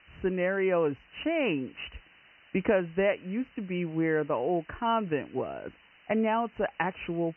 scenario has changed because that used to be where the old convent was. And now it's an actual